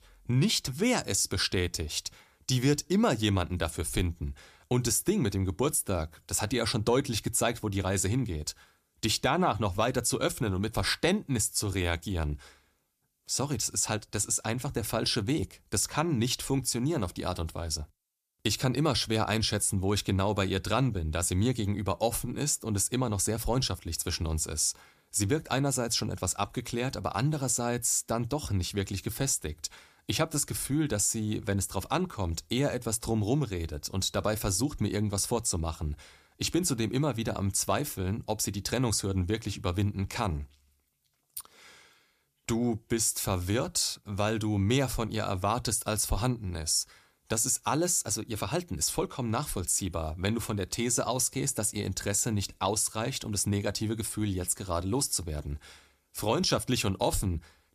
Nicht wer es bestätigt. Die wird immer jemanden dafür finden. Und das Ding mit dem Geburtstag, das hat ihr ja schon deutlich gezeigt, wo die Reise hingeht. Dich danach noch weiter zu öffnen und mit Verständnis zu reagieren, Sorry, das ist halt, das ist einfach der falsche Weg. Das kann nicht funktionieren auf die Art und Weise. Ich kann immer schwer einschätzen, wo ich genau bei ihr dran bin, da sie mir gegenüber offen ist und es immer noch sehr freundschaftlich zwischen uns ist. Sie wirkt einerseits schon etwas abgeklärt, aber andererseits dann doch nicht wirklich gefestigt. Ich habe das Gefühl, dass sie, wenn es drauf ankommt, eher etwas drum redet und dabei versucht, mir irgendwas vorzumachen. Ich bin zudem immer wieder am Zweifeln, ob sie die Trennungshürden wirklich überwinden kann. Du bist verwirrt, weil du mehr von ihr erwartest, als vorhanden ist. Das ist alles, also ihr Verhalten ist vollkommen nachvollziehbar, wenn du von der These ausgehst, dass ihr Interesse nicht ausreicht, um das negative Gefühl jetzt gerade loszuwerden. Freundschaftlich und offen,